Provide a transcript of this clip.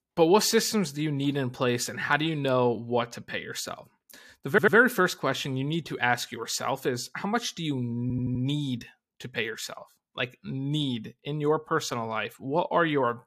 but what systems do you need in place and how do you know what to pay yourself? The very first question you need to ask yourself is How much do you need to pay yourself? Like, need in your personal life. What are your